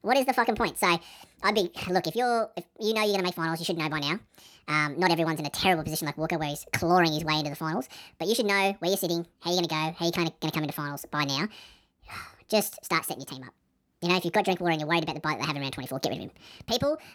what is the fucking point? So, I'd be look if you're if you know you're going to make finals, you should know by now. Um, not everyone's in a terrible position like Walker where he's clawing his way into the finals. But you should know where you're sitting, how you're going to go, how you're going to come into finals by now. Just start setting your team up. You know, if you've got drink water and you're worried about the buy that they have in round 24, get rid of him. People